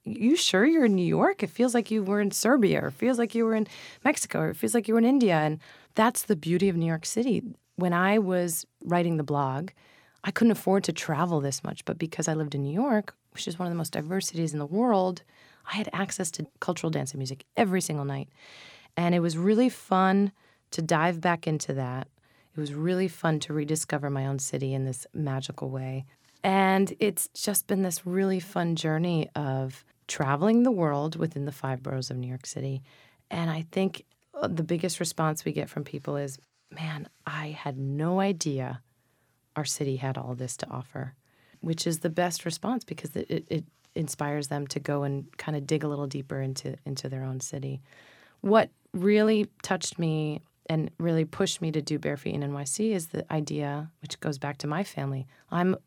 You sure you're in New York? It feels like you were in Serbia, or it feels like you were in Mexico, or it feels like you were in India. And that's the beauty of New York City. When I was writing the blog, I couldn't afford to travel this much, but because I lived in New York, which is one of the most diverse cities in the world, I had access to cultural dance and music every single night. And it was really fun to dive back into that. It was really fun to rediscover my own city in this magical way. And it's just been this really fun journey of traveling the world within the five boroughs of New York City. And I think the biggest response we get from people is man, I had no idea. Our city had all this to offer, which is the best response because it, it inspires them to go and kind of dig a little deeper into, into their own city. What really touched me and really pushed me to do Bare Feet in NYC is the idea, which goes back to my family. I